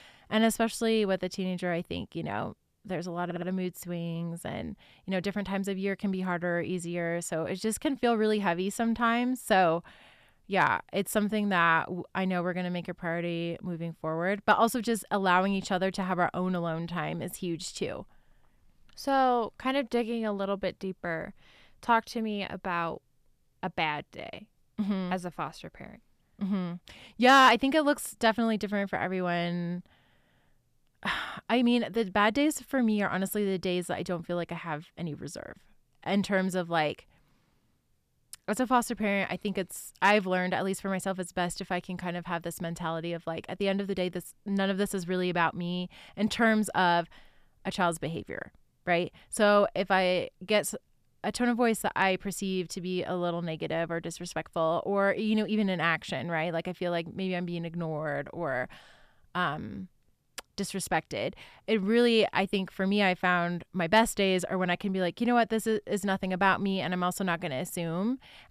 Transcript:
And especially with a teenager, I think, you know, there's a lot of mood swings and, you know, different times of year can be harder or easier. So it just can feel really heavy sometimes. So, yeah, it's something that I know we're going to make a priority moving forward, but also just allowing each other to have our own alone time is huge too. So, kind of digging a little bit deeper, talk to me about a bad day mm-hmm. as a foster parent. Mm-hmm. Yeah, I think it looks definitely different for everyone. I mean, the bad days for me are honestly the days that I don't feel like I have any reserve in terms of like, as a foster parent, I think it's I've learned at least for myself it's best if I can kind of have this mentality of like at the end of the day this none of this is really about me in terms of a child's behavior, right? So if I get a tone of voice that I perceive to be a little negative or disrespectful or you know even in action, right? like I feel like maybe I'm being ignored or um, Disrespected. It really, I think for me, I found my best days are when I can be like, you know what, this is, is nothing about me. And I'm also not going to assume.